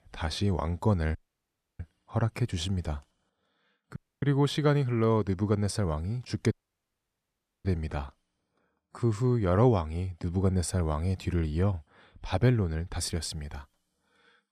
다시 왕권을 허락해 주십니다. 그리고 시간이 흘러 누부갓네살 왕이 죽게 됩니다. 그후 여러 왕이 느부갓네살 왕의 뒤를 이어 바벨론을 다스렸습니다.